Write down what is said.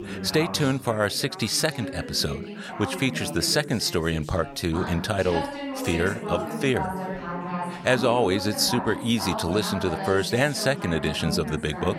Stay tuned for our 62nd episode, which features the second story in part 2 entitled Fear of Fear. As always, it's super easy to listen to the first and second editions of the Big Book,